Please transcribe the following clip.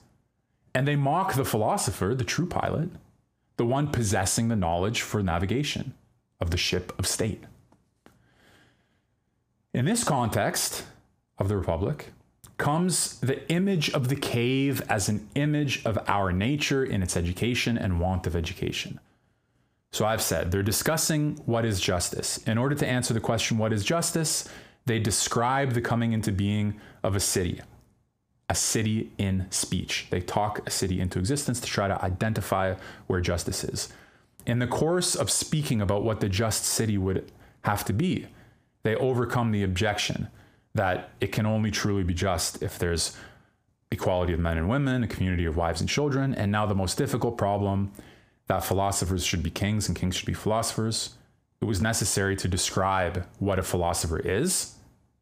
And they mock the philosopher, the true pilot, the one possessing the knowledge for navigation of the ship of state. In this context of the Republic, Comes the image of the cave as an image of our nature in its education and want of education. So I've said, they're discussing what is justice. In order to answer the question, what is justice? They describe the coming into being of a city, a city in speech. They talk a city into existence to try to identify where justice is. In the course of speaking about what the just city would have to be, they overcome the objection that it can only truly be just if there's equality of men and women, a community of wives and children. and now the most difficult problem, that philosophers should be kings and kings should be philosophers. it was necessary to describe what a philosopher is,